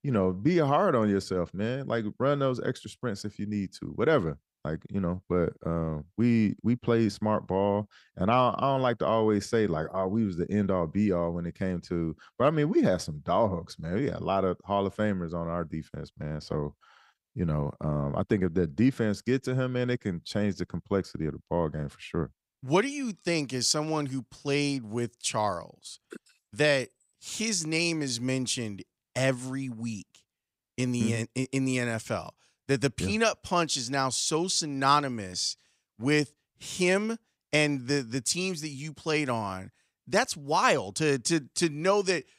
you know be hard on yourself man like run those extra sprints if you need to whatever like you know but uh, we we played smart ball and I, I don't like to always say like oh, we was the end all be all when it came to but i mean we had some dog hooks man we had a lot of hall of famers on our defense man so you know um, i think if that defense gets to him man, it can change the complexity of the ball game for sure what do you think is someone who played with charles that his name is mentioned every week in the in the nfl that the peanut punch is now so synonymous with him and the, the teams that you played on—that's wild to to to know that